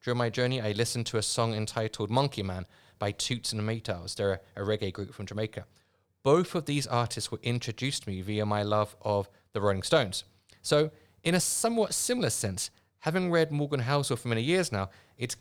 during my journey, I listened to a song entitled Monkey Man, by toots and the maytals, they're a reggae group from jamaica. both of these artists were introduced to me via my love of the rolling stones. so, in a somewhat similar sense, having read morgan hausel for many years now, it's